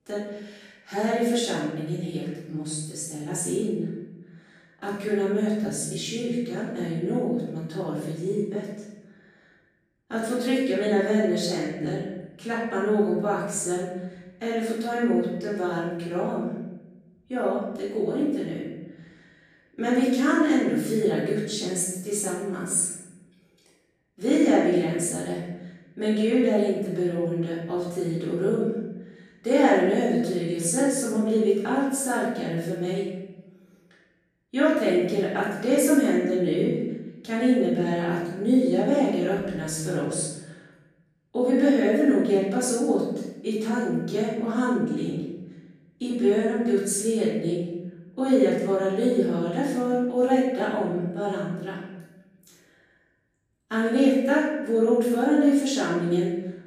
här i församlingen helt måste ställas in. Att kunna mötas i kyrkan är ju något man tar för givet. Att få trycka mina vänners händer, klappa någon på axeln eller få ta emot en varm kram. Ja, det går inte nu. Men vi kan ändå fira gudstjänst tillsammans. Vi är begränsade, men Gud är inte beroende av tid och rum. Det är en övertygelse som har blivit allt starkare för mig. Jag tänker att det som händer nu kan innebära att nya vägar öppnas för oss och vi behöver nog hjälpas åt i tanke och handling, i bön om Guds ledning och i att vara lyhörda för och rädda om varandra. Agneta, vår ordförande i församlingen,